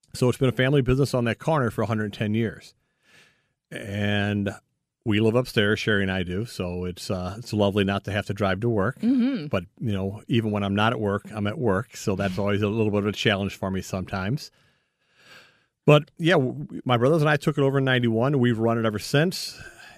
So it's been a family business on that corner for 110 years, and we live upstairs, Sherry and I do. So it's uh, it's lovely not to have to drive to work. Mm-hmm. But you know, even when I'm not at work, I'm at work. So that's always a little bit of a challenge for me sometimes. But yeah, w- my brothers and I took it over in '91. We've run it ever since,